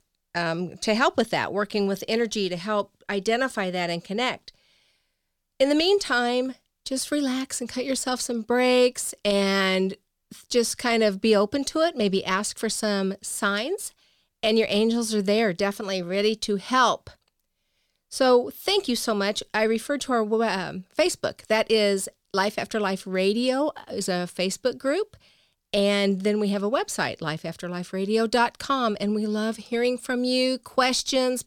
um, to help with that, working with energy to help identify that and connect. In the meantime, just relax and cut yourself some breaks, and just kind of be open to it. Maybe ask for some signs, and your angels are there, definitely ready to help. So thank you so much. I referred to our Facebook. That is Life After Life Radio is a Facebook group. And then we have a website, lifeafterliferadio.com. And we love hearing from you, questions,